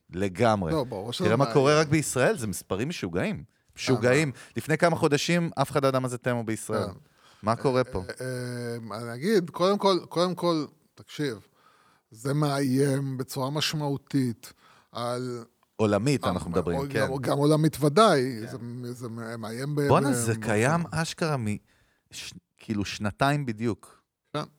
לגמרי. תראה מה קורה רק בישראל, זה מספרים משוגעים. משוגעים. לפני כמה חודשים, אף אחד לא ידע מה זה תאום ביש מה קורה פה? אני אגיד, קודם כל, קודם כל, תקשיב, זה מאיים בצורה משמעותית על... עולמית, אנחנו מדברים, כן. גם עולמית ודאי, זה מאיים ב... בואנה, זה קיים אשכרה כאילו שנתיים בדיוק.